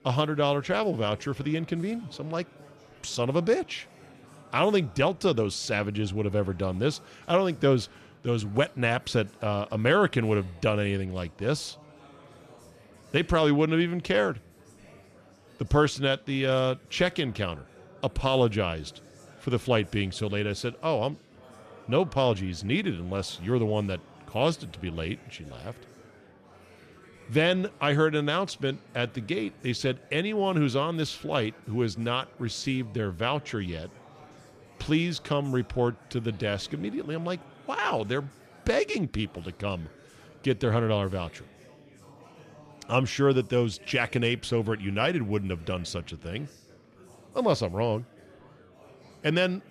a hundred dollar travel voucher for the inconvenience. I'm like, son of a bitch. I don't think Delta, those savages, would have ever done this. I don't think those those wet naps at uh, American would have done anything like this. They probably wouldn't have even cared. The person at the uh, check-in counter apologized for the flight being so late. I said, Oh, I'm, no apologies needed unless you're the one that caused it to be late. And she laughed. Then I heard an announcement at the gate. They said, Anyone who's on this flight who has not received their voucher yet, please come report to the desk immediately. I'm like, Wow, they're begging people to come get their $100 voucher. I'm sure that those jackanapes over at United wouldn't have done such a thing, unless I'm wrong. And then